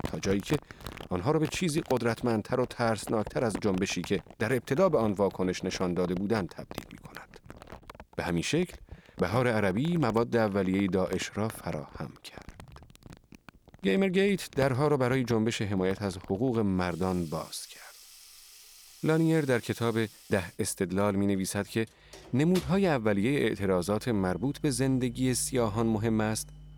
تا جایی که آنها را به چیزی قدرتمندتر و ترسناکتر از جنبشی که در ابتدا به آن واکنش نشان داده بودند تبدیل می کند. به همین شکل بهار عربی مواد اولیه داعش را فراهم کرد. گیمر گیت درها را برای جنبش حمایت از حقوق مردان باز کرد. لانیر در کتاب ده استدلال می نویسد که نمودهای اولیه اعتراضات مربوط به زندگی سیاهان مهم است